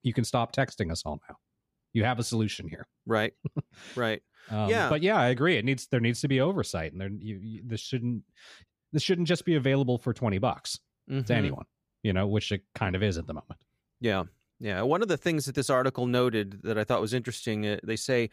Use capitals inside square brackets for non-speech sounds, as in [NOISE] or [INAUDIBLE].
you can stop texting us all now. You have a solution here, right? Right. [LAUGHS] um, yeah, but yeah, I agree. It needs there needs to be oversight, and there you, you this shouldn't this shouldn't just be available for 20 bucks mm-hmm. to anyone you know which it kind of is at the moment yeah yeah one of the things that this article noted that i thought was interesting they say